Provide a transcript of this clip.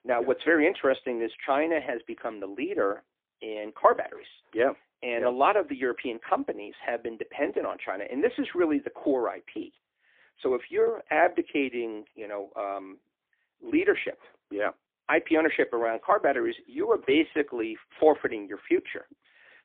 Now, yeah. what's very interesting is China has become the leader in car batteries. Yeah. And yeah. a lot of the European companies have been dependent on China, and this is really the core IP. So, if you're abdicating, you know, um, leadership. Yeah. IP ownership around car batteries, you are basically forfeiting your future.